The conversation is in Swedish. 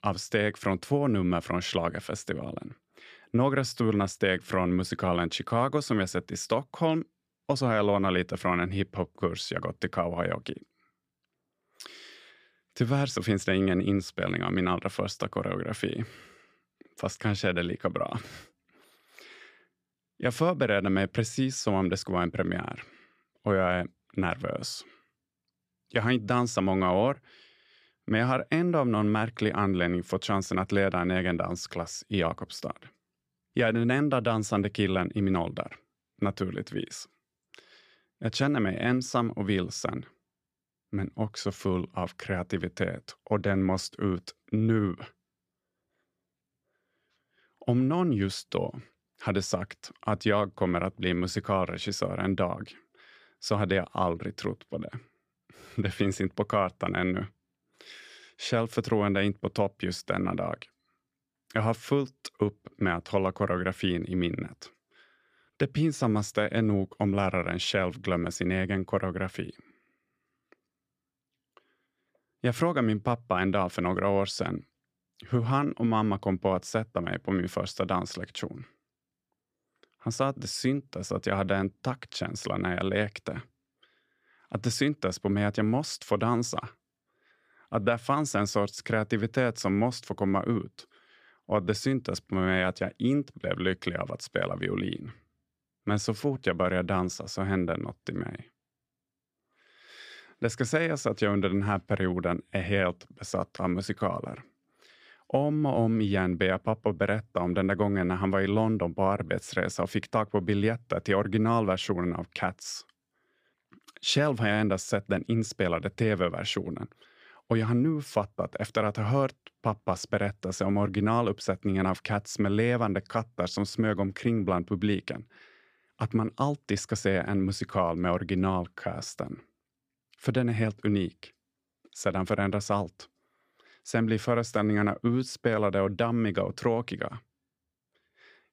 av steg från två nummer från schlagerfestivalen, några stulna steg från musikalen Chicago som jag sett i Stockholm, och så har jag lånat lite från en hiphopkurs jag gått i Kauhajoki. Tyvärr så finns det ingen inspelning av min allra första koreografi. Fast kanske är det lika bra. Jag förbereder mig precis som om det skulle vara en premiär. Och jag är nervös. Jag har inte dansat många år, men jag har ändå av någon märklig anledning fått chansen att leda en egen dansklass i Jakobstad. Jag är den enda dansande killen i min ålder, naturligtvis. Jag känner mig ensam och vilsen men också full av kreativitet. Och den måste ut nu. Om någon just då hade sagt att jag kommer att bli musikalregissör en dag så hade jag aldrig trott på det. Det finns inte på kartan ännu. Självförtroende är inte på topp just denna dag. Jag har fullt upp med att hålla koreografin i minnet. Det pinsammaste är nog om läraren själv glömmer sin egen koreografi. Jag frågade min pappa en dag för några år sedan hur han och mamma kom på att sätta mig på min första danslektion. Han sa att det syntes att jag hade en taktkänsla när jag lekte. Att det syntes på mig att jag måste få dansa. Att där fanns en sorts kreativitet som måste få komma ut. Och att det syntes på mig att jag inte blev lycklig av att spela violin. Men så fort jag började dansa så hände något i mig. Det ska sägas att jag under den här perioden är helt besatt av musikaler. Om och om igen ber jag pappa berätta om den där gången när han var i London på arbetsresa och fick tag på biljetter till originalversionen av Cats. Själv har jag endast sett den inspelade tv-versionen. Och jag har nu fattat, efter att ha hört pappas berättelse om originaluppsättningen av Cats med levande katter som smög omkring bland publiken, att man alltid ska se en musikal med originalkasten. För den är helt unik. Sedan förändras allt. Sen blir föreställningarna utspelade och dammiga och tråkiga.